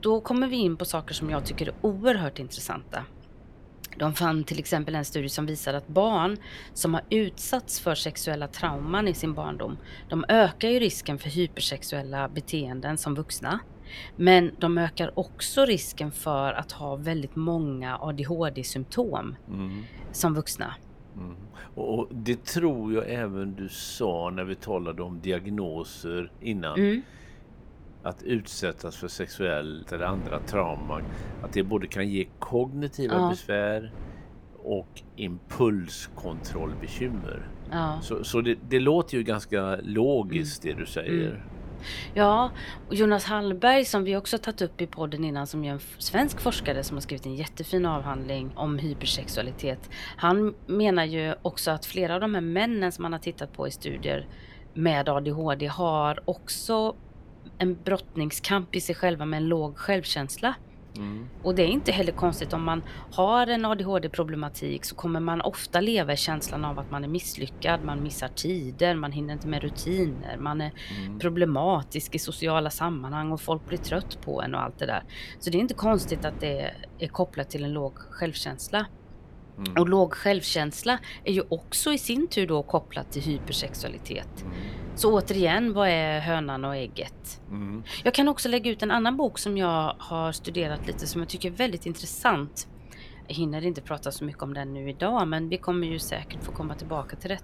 då kommer vi in på saker som jag tycker är oerhört intressanta. De fann till exempel en studie som visar att barn som har utsatts för sexuella trauman i sin barndom De ökar ju risken för hypersexuella beteenden som vuxna. Men de ökar också risken för att ha väldigt många adhd-symptom mm. som vuxna. Mm. Och Det tror jag även du sa när vi talade om diagnoser innan. Mm att utsättas för sexuellt eller andra trauman, att det både kan ge kognitiva ja. besvär och impulskontrollbekymmer. Ja. Så, så det, det låter ju ganska logiskt mm. det du säger. Mm. Ja, och Jonas Hallberg som vi också tagit upp i podden innan som är en svensk forskare som har skrivit en jättefin avhandling om hypersexualitet. Han menar ju också att flera av de här männen som man har tittat på i studier med ADHD har också en brottningskamp i sig själva med en låg självkänsla. Mm. Och Det är inte heller konstigt. Om man har en adhd-problematik så kommer man ofta leva i känslan av att man är misslyckad, man missar tider, man hinner inte med rutiner. Man är mm. problematisk i sociala sammanhang och folk blir trött på en. och allt det där. det Så det är inte konstigt att det är kopplat till en låg självkänsla. Mm. Och låg självkänsla är ju också i sin tur då kopplat till hypersexualitet. Mm. Så återigen, vad är hönan och ägget? Mm. Jag kan också lägga ut en annan bok som jag har studerat lite som jag tycker är väldigt intressant. Jag hinner inte prata så mycket om den nu idag, men vi kommer ju säkert få komma tillbaka till